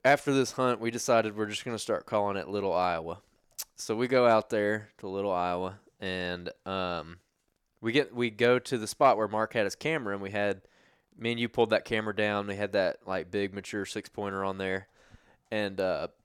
after this hunt we decided we're just going to start calling it Little Iowa. So we go out there to Little Iowa, and um, we get we go to the spot where Mark had his camera, and we had me and you pulled that camera down. We had that like big mature six pointer on there, and uh,